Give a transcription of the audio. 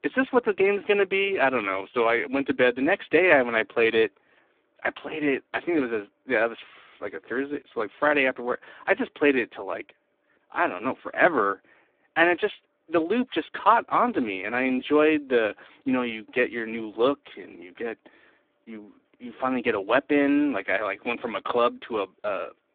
is this what the game's going to be? I don't know. So, I went to bed. The next day, when I played it, I played it... I think it was, as yeah, that was, like, a Thursday. So, like, Friday after work. I just played it to, like, I don't know, forever. And it just the loop just caught onto me, and I enjoyed the you know you get your new look and you get you you finally get a weapon like I like went from a club to a, a